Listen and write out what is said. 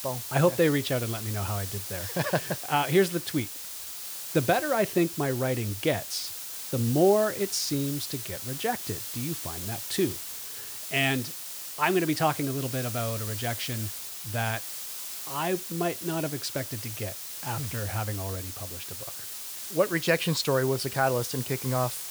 bon. I hope yeah. they reach out and let me know how I did there. Uh, here's the tweet. The better I think my writing gets, the more it seems to get rejected. Do you find that too? And I'm going to be talking a little bit about a rejection that I might not have expected to get after mm. having already published a book. What rejection story was the catalyst in kicking off